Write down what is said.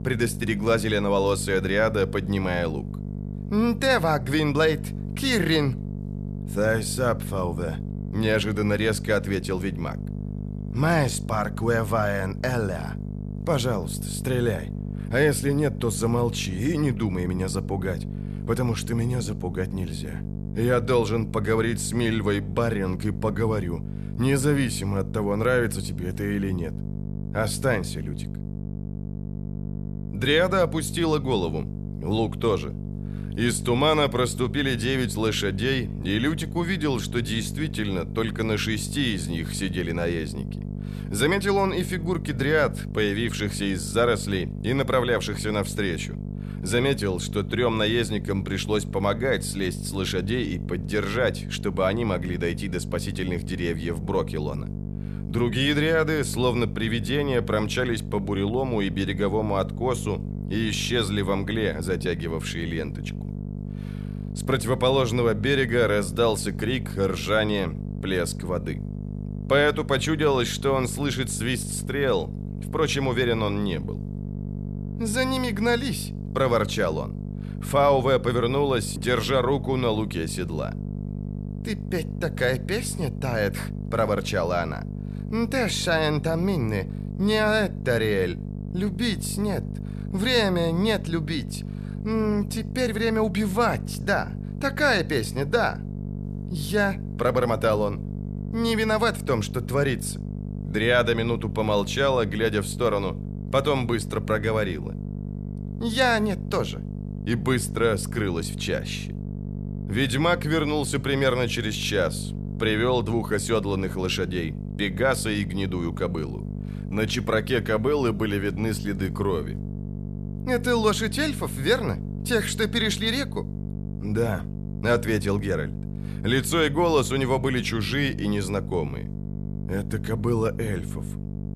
предостерегла волосы Адриада, поднимая лук. Мтева, Гвинблейд, Киррин!» «Сайсап, Фауве!» — неожиданно резко ответил ведьмак. «Майс парк вэвайен эля! — «Пожалуйста, стреляй! А если нет, то замолчи и не думай меня запугать, потому что меня запугать нельзя. Я должен поговорить с Мильвой Баринг и поговорю, независимо от того, нравится тебе это или нет. Останься, Лютик!» Дриада опустила голову. Лук тоже. Из тумана проступили девять лошадей, и Лютик увидел, что действительно только на шести из них сидели наездники. Заметил он и фигурки дриад, появившихся из зарослей и направлявшихся навстречу. Заметил, что трем наездникам пришлось помогать слезть с лошадей и поддержать, чтобы они могли дойти до спасительных деревьев Брокелона. Другие дриады, словно привидения, промчались по бурелому и береговому откосу и исчезли во мгле, затягивавшие ленточку. С противоположного берега раздался крик, ржание, плеск воды. Поэту почудилось, что он слышит свист стрел. Впрочем, уверен он не был. «За ними гнались!» — проворчал он. Фауве повернулась, держа руку на луке седла. «Ты петь такая песня, тает, проворчала она. Нтешаента мини, не это рель. Любить нет. Время нет любить. Теперь время убивать, да. Такая песня, да. Я, пробормотал он, не виноват в том, что творится. Дриада минуту помолчала, глядя в сторону, потом быстро проговорила. Я нет тоже. И быстро скрылась в чаще. Ведьмак вернулся примерно через час. Привел двух оседланных лошадей, Пегаса и гнедую кобылу. На чепраке кобылы были видны следы крови. «Это лошадь эльфов, верно? Тех, что перешли реку?» «Да», — ответил Геральт. Лицо и голос у него были чужие и незнакомые. «Это кобыла эльфов.